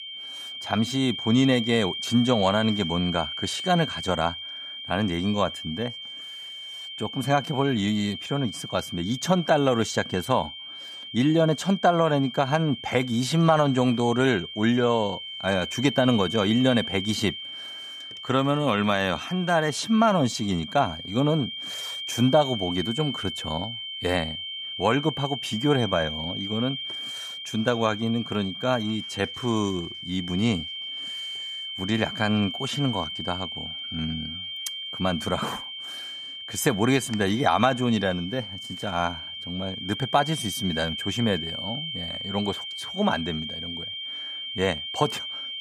잠시 본인에게 진정 원하는 게 뭔가 그 시간을 가져라 라는 얘기인것 같은데 조금 생각해 볼 필요는 있을 것 같습니다. 2000달러로 시작해서 1년에 1000달러라니까 한 120만 원 정도를 올려 아 주겠다는 거죠. 1년에 120. 그러면은 얼마예요? 한 달에 10만 원씩이니까 이거는 준다고 보기도 좀 그렇죠. 예. 월급하고 비교를 해 봐요. 이거는 준다고 하기는 그러니까, 이 제프 이분이 우리를 약간 꼬시는 것 같기도 하고, 음, 그만 두라고. 글쎄 모르겠습니다. 이게 아마존이라는데, 진짜, 아, 정말, 늪에 빠질 수 있습니다. 조심해야 돼요. 예, 이런 거 속, 속으면 안 됩니다. 이런 거에. 예, 버텨.